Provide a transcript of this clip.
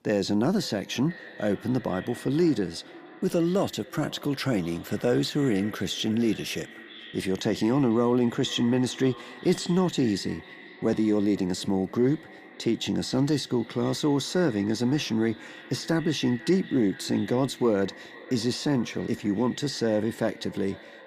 there's another section, Open the Bible for Leaders, with a lot of practical training for those who are in Christian leadership. If you're taking on a role in Christian ministry, it's not easy, whether you're leading a small group, Teaching a Sunday school class or serving as a missionary, establishing deep roots in God's Word is essential if you want to serve effectively